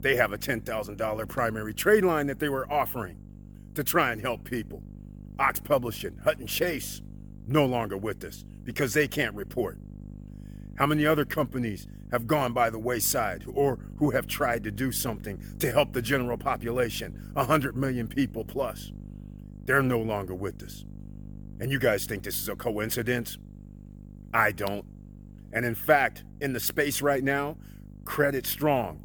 they have a $10,000 primary trade line that they were offering to try and help people. Ox Publishing, & Chase no longer with us. Because they can't report. How many other companies have gone by the wayside or who have tried to do something to help the general population? 100 million people plus. They're no longer with us. And you guys think this is a coincidence? I don't. And in fact, in the space right now, Credit Strong,